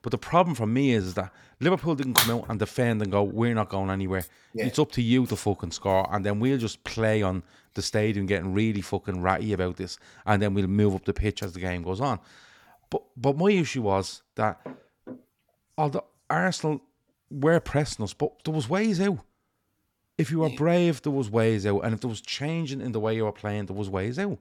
But the problem for me is that Liverpool didn't come out and defend and go. We're not going anywhere. Yeah. It's up to you to fucking score, and then we'll just play on the stadium, getting really fucking ratty about this, and then we'll move up the pitch as the game goes on. But, but my issue was that although Arsenal were pressing us, but there was ways out. If you were brave, there was ways out, and if there was changing in the way you were playing, there was ways out.